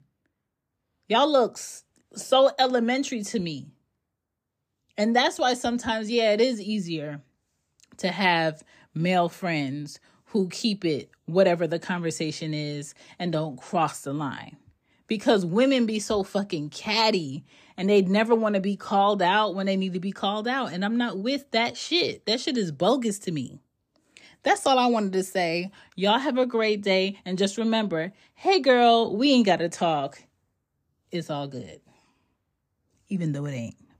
Y'all looks so elementary to me. And that's why sometimes yeah, it is easier to have male friends who keep it whatever the conversation is and don't cross the line. Because women be so fucking catty. And they'd never want to be called out when they need to be called out. And I'm not with that shit. That shit is bogus to me. That's all I wanted to say. Y'all have a great day. And just remember hey, girl, we ain't got to talk. It's all good. Even though it ain't.